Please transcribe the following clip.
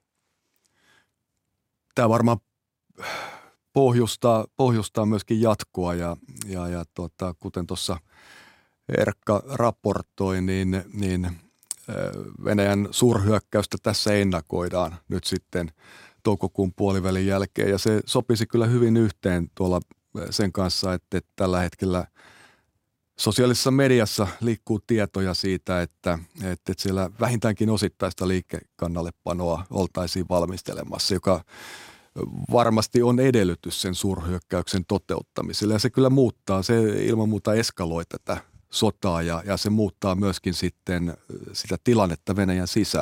Tämä varmaan pohjustaa, pohjustaa myöskin jatkoa ja, ja, ja tota, kuten tuossa... Erkka raportoi, niin, niin Venäjän suurhyökkäystä tässä ennakoidaan nyt sitten toukokuun puolivälin jälkeen. Ja se sopisi kyllä hyvin yhteen tuolla sen kanssa, että tällä hetkellä sosiaalisessa mediassa liikkuu tietoja siitä, että, että siellä vähintäänkin osittaista liikekannallepanoa oltaisiin valmistelemassa, joka varmasti on edellytys sen suurhyökkäyksen toteuttamiselle. Ja se kyllä muuttaa, se ilman muuta eskaloi tätä sotaa ja, ja, se muuttaa myöskin sitten sitä tilannetta Venäjän